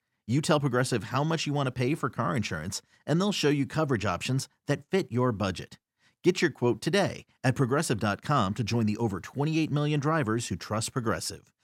You tell Progressive how much you want to pay for car insurance, and they'll show you coverage options that fit your budget. Get your quote today at progressive.com to join the over 28 million drivers who trust Progressive.